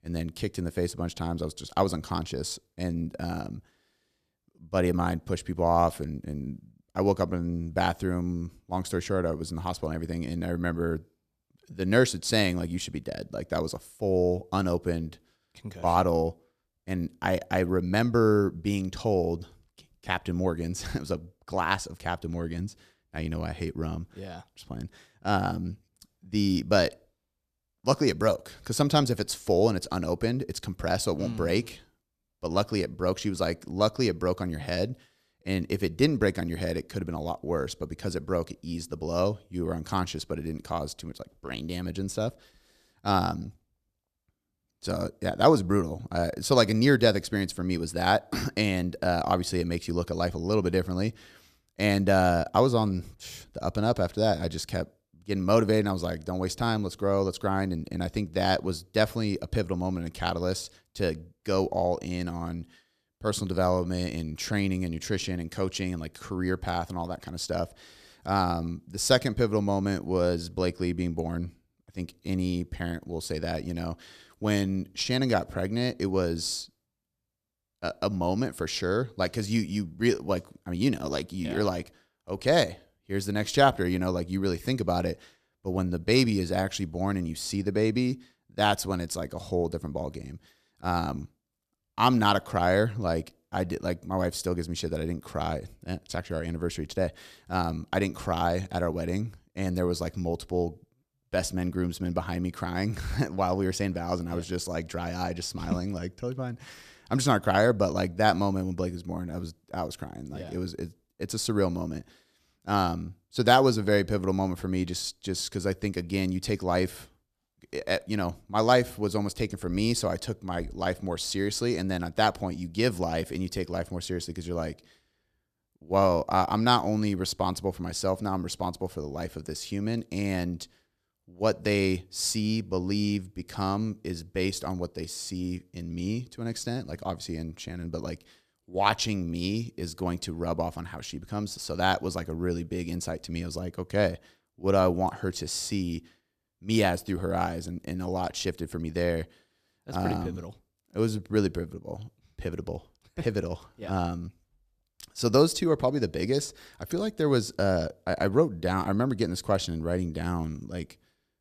and then kicked in the face a bunch of times i was just i was unconscious and um, a buddy of mine pushed people off and, and I woke up in the bathroom, long story short, I was in the hospital and everything, and I remember the nurse was saying, like, you should be dead. Like, that was a full, unopened Concussion. bottle. And I, I remember being told Captain Morgan's. it was a glass of Captain Morgan's. Now you know I hate rum. Yeah. Just playing. Um, the But luckily it broke. Because sometimes if it's full and it's unopened, it's compressed so it won't mm. break. But luckily it broke. She was like, luckily it broke on your head. And if it didn't break on your head, it could have been a lot worse. But because it broke, it eased the blow. You were unconscious, but it didn't cause too much like brain damage and stuff. Um, so yeah, that was brutal. Uh, so like a near death experience for me was that, and uh, obviously it makes you look at life a little bit differently. And uh, I was on the up and up after that. I just kept getting motivated. And I was like, don't waste time. Let's grow. Let's grind. And and I think that was definitely a pivotal moment and catalyst to go all in on. Personal development and training and nutrition and coaching and like career path and all that kind of stuff. Um, the second pivotal moment was Blakely being born. I think any parent will say that. You know, when Shannon got pregnant, it was a, a moment for sure. Like, cause you you really like. I mean, you know, like you, yeah. you're like, okay, here's the next chapter. You know, like you really think about it. But when the baby is actually born and you see the baby, that's when it's like a whole different ball game. Um, I'm not a crier. Like I did, like my wife still gives me shit that I didn't cry. It's actually our anniversary today. Um, I didn't cry at our wedding and there was like multiple best men, groomsmen behind me crying while we were saying vows. And I was just like dry eye, just smiling, like totally fine. I'm just not a crier. But like that moment when Blake was born, I was, I was crying. Like yeah. it was, it, it's a surreal moment. Um, so that was a very pivotal moment for me. Just Just cause I think again, you take life, you know my life was almost taken from me so i took my life more seriously and then at that point you give life and you take life more seriously because you're like well i'm not only responsible for myself now i'm responsible for the life of this human and what they see believe become is based on what they see in me to an extent like obviously in shannon but like watching me is going to rub off on how she becomes so that was like a really big insight to me i was like okay what i want her to see me as through her eyes, and, and a lot shifted for me there. That's um, pretty pivotal. It was really pivotal, pivotal, pivotal. yeah. Um, so those two are probably the biggest. I feel like there was. Uh, I, I wrote down. I remember getting this question and writing down like